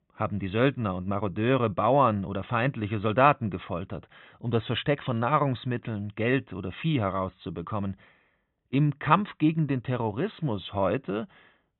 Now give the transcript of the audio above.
haben die Söldner und Marodeure Bauern oder feindliche Soldaten gefoltert, um das Versteck von Nahrungsmitteln, Geld oder Vieh herauszubekommen. Im Kampf gegen den Terrorismus heute